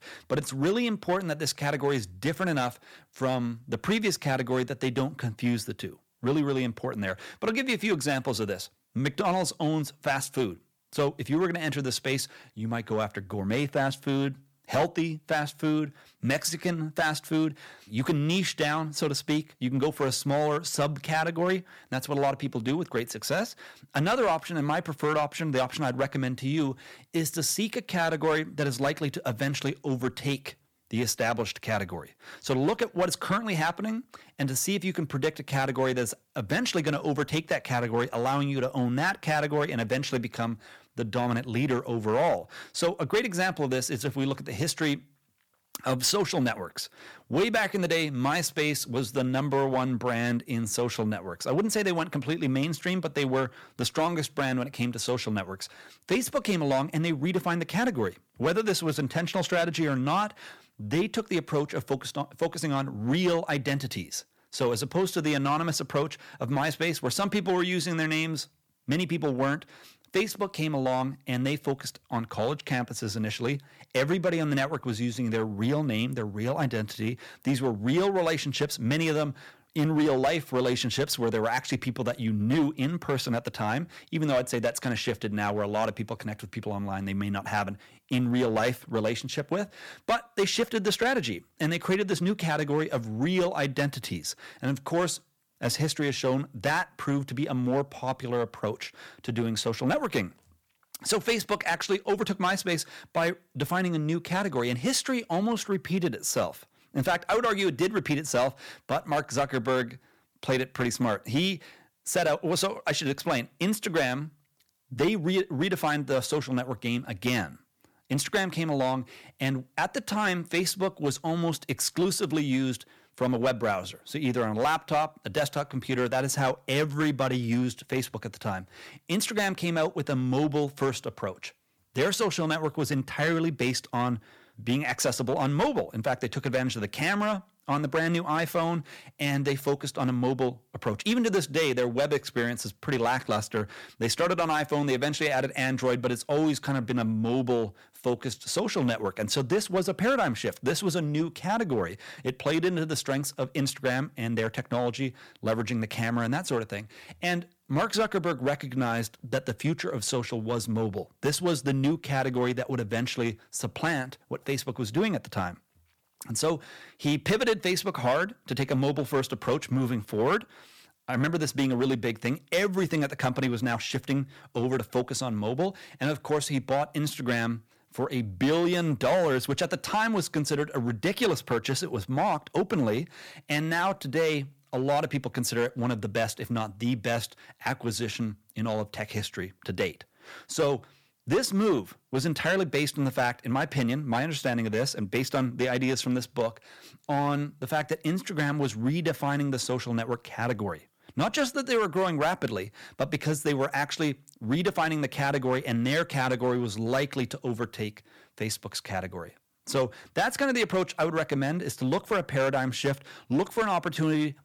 But it's really important that this category is different enough from the previous category that they don't confuse the two. Really, really important there. But I'll give you a few examples of this. McDonald's owns fast food. So if you were gonna enter the space, you might go after gourmet fast food. Healthy fast food, Mexican fast food. You can niche down, so to speak. You can go for a smaller subcategory. That's what a lot of people do with great success. Another option, and my preferred option, the option I'd recommend to you, is to seek a category that is likely to eventually overtake the established category. So to look at what is currently happening and to see if you can predict a category that's eventually going to overtake that category, allowing you to own that category and eventually become. The dominant leader overall. So, a great example of this is if we look at the history of social networks. Way back in the day, MySpace was the number one brand in social networks. I wouldn't say they went completely mainstream, but they were the strongest brand when it came to social networks. Facebook came along and they redefined the category. Whether this was intentional strategy or not, they took the approach of focused on, focusing on real identities. So, as opposed to the anonymous approach of MySpace, where some people were using their names, many people weren't. Facebook came along and they focused on college campuses initially. Everybody on the network was using their real name, their real identity. These were real relationships, many of them in real life relationships where there were actually people that you knew in person at the time, even though I'd say that's kind of shifted now where a lot of people connect with people online they may not have an in real life relationship with. But they shifted the strategy and they created this new category of real identities. And of course, as history has shown, that proved to be a more popular approach to doing social networking. So Facebook actually overtook MySpace by defining a new category, and history almost repeated itself. In fact, I would argue it did repeat itself, but Mark Zuckerberg played it pretty smart. He set out – well, so I should explain. Instagram, they re- redefined the social network game again. Instagram came along, and at the time, Facebook was almost exclusively used – from a web browser. So, either on a laptop, a desktop computer, that is how everybody used Facebook at the time. Instagram came out with a mobile first approach. Their social network was entirely based on being accessible on mobile. In fact, they took advantage of the camera. On the brand new iPhone, and they focused on a mobile approach. Even to this day, their web experience is pretty lackluster. They started on iPhone, they eventually added Android, but it's always kind of been a mobile focused social network. And so this was a paradigm shift. This was a new category. It played into the strengths of Instagram and their technology, leveraging the camera and that sort of thing. And Mark Zuckerberg recognized that the future of social was mobile. This was the new category that would eventually supplant what Facebook was doing at the time. And so he pivoted Facebook hard to take a mobile-first approach moving forward. I remember this being a really big thing. Everything at the company was now shifting over to focus on mobile, and of course he bought Instagram for a billion dollars, which at the time was considered a ridiculous purchase. It was mocked openly, and now today a lot of people consider it one of the best if not the best acquisition in all of tech history to date. So this move was entirely based on the fact in my opinion my understanding of this and based on the ideas from this book on the fact that Instagram was redefining the social network category not just that they were growing rapidly but because they were actually redefining the category and their category was likely to overtake Facebook's category. So that's kind of the approach I would recommend is to look for a paradigm shift look for an opportunity